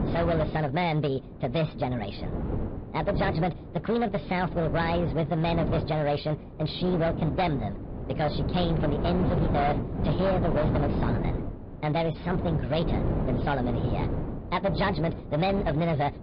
so will the Son of Man be to this generation. At the judgment, the Queen of the South will rise with the men of this generation, and she will condemn them, because she came from the ends of the earth to hear the wisdom of Solomon. And there is something greater than Solomon here. At the judgment, the men of Nineveh